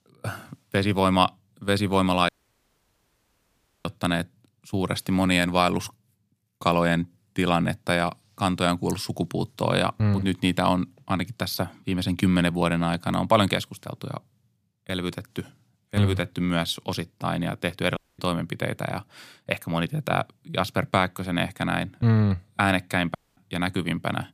Vesivoima, vesivoimalaitokset rajoittaneet suuresti monien vaelluskalojen tilannetta ja – kantoja on kuullut sukupuuttoon, mm. mutta nyt niitä on ainakin tässä viimeisen kymmenen vuoden aikana – on paljon keskusteltu ja elvytetty, elvytetty mm. myös osittain ja tehty erilaisia toimenpiteitä. Ja ehkä moni tietää – Jasper Pääkkösen ehkä näin mm. äänekkäimpänä ja näkyvimpänä